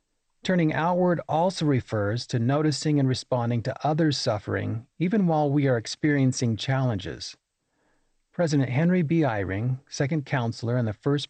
Turning outward also refers to noticing and responding to others' suffering, even while we are experiencing challenges. President Henry B. Eyring, second counselor in the first